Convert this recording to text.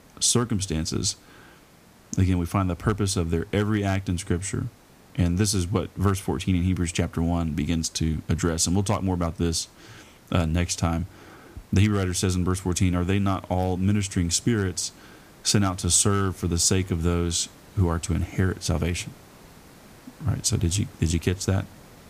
circumstances again we find the purpose of their every act in scripture and this is what verse fourteen in Hebrews chapter one begins to address and we'll talk more about this uh, next time the Hebrew writer says in verse fourteen are they not all ministering spirits sent out to serve for the sake of those who are to inherit salvation right so did you did you catch that